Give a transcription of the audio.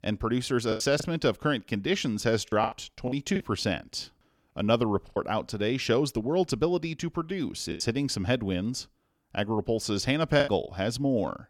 and producers' assessment of current conditions has dropped 22%. Another report out today shows the world's ability to produce is hitting some headwinds. AgriPulse's Hannah Peggle has more.